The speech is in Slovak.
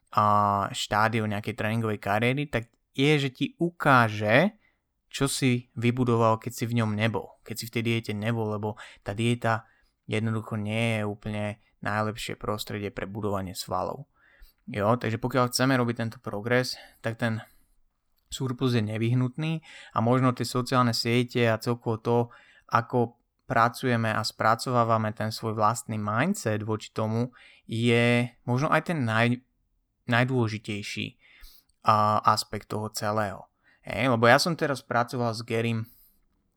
štádiu nejakej tréningovej kariéry, tak je, že ti ukáže, čo si vybudoval, keď si v ňom nebol. Keď si v tej diete nebol, lebo tá dieta jednoducho nie je úplne najlepšie prostredie pre budovanie svalov. Jo, takže pokiaľ chceme robiť tento progres, tak ten surplus je nevyhnutný a možno tie sociálne siete a celkovo to, ako pracujeme a spracovávame ten svoj vlastný mindset voči tomu, je možno aj ten naj, najdôležitejší uh, aspekt toho celého. Hey? lebo ja som teraz pracoval s Gerim